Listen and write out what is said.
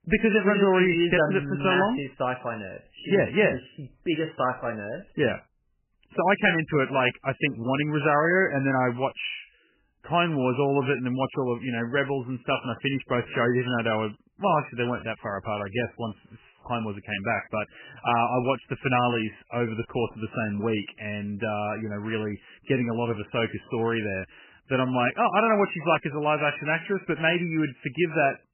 because everyone's already accepted it for so long. she's a sci fi nerd. She's yeah, yeah. the biggest sci fi nerd. Yeah. So I came into it, like, I think wanting Rosario. And then I watch Clone Wars, all of it, and then watch all of, you know, Rebels and stuff. And I finished both shows, even though they were. Well, actually, they weren't that far apart. I guess once Clone Wars it came back, but uh, I watched the finales over the course of the same week, and uh, you know, really getting a lot of Ahsoka story there. That I'm like, oh, I don't know what she's like as a live action actress, but maybe you would forgive that